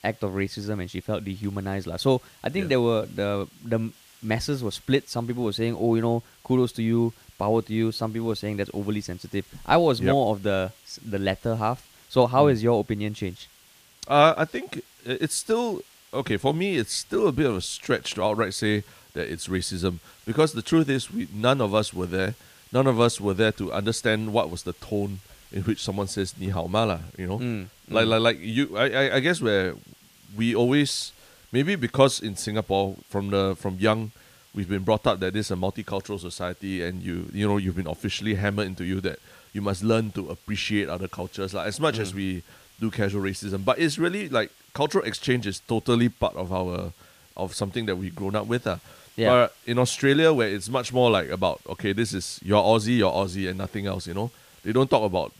act of racism, and she felt dehumanized, la. So I think yeah. there were the the masses were split. Some people were saying, "Oh, you know, kudos to you, power to you." Some people were saying that's overly sensitive. I was yep. more of the the latter half. So how has mm. your opinion changed? Uh, I think it's still okay for me. It's still a bit of a stretch to outright say that it's racism because the truth is, we none of us were there. None of us were there to understand what was the tone. In which someone says ni hao ma la, you know? Mm, mm. Like, like like you I I I guess where we always maybe because in Singapore from the from young we've been brought up that this is a multicultural society and you you know you've been officially hammered into you that you must learn to appreciate other cultures. Like, as much mm. as we do casual racism. But it's really like cultural exchange is totally part of our of something that we've grown up with. Uh. Yeah. But in Australia where it's much more like about, okay, this is your Aussie, your Aussie and nothing else, you know? they don't talk about